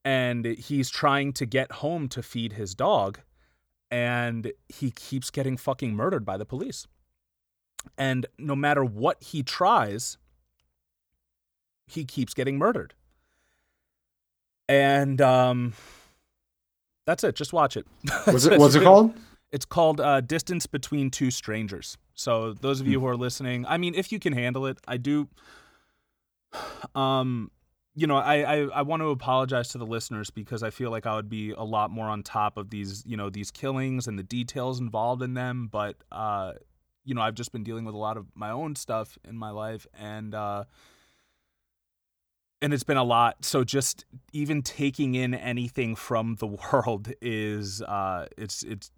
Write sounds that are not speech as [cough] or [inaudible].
And he's trying to get home to feed his dog, and he keeps getting fucking murdered by the police. And no matter what he tries, he keeps getting murdered. And um, that's it. Just watch it. Was [laughs] it a, what's it, it called? It's called uh, "Distance Between Two Strangers." So those of hmm. you who are listening, I mean, if you can handle it, I do. Um you know I, I, I want to apologize to the listeners because i feel like i would be a lot more on top of these you know these killings and the details involved in them but uh, you know i've just been dealing with a lot of my own stuff in my life and uh, and it's been a lot so just even taking in anything from the world is uh, it's it's